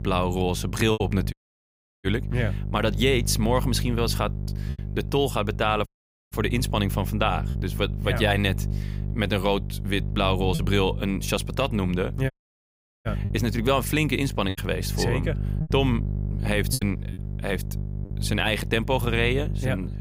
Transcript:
bril op, natuurlijk. Ja. Maar dat Jeets morgen misschien wel eens gaat de tol gaat betalen voor de inspanning van vandaag. Dus wat, wat ja, jij okay. net met een rood-wit-blauw-roze bril een chaspatat noemde, ja. is natuurlijk wel een flinke inspanning geweest. Voor Zeker. Hem. Tom heeft zijn. Heeft zijn eigen tempo gereden zijn, ja.